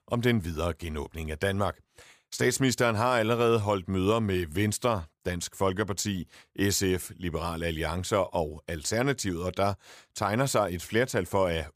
om den videre genåbning af Danmark. Statsministeren har allerede holdt møder med Venstre, Dansk Folkeparti, SF, Liberale Alliancer og Alternativet, og der tegner sig et flertal for at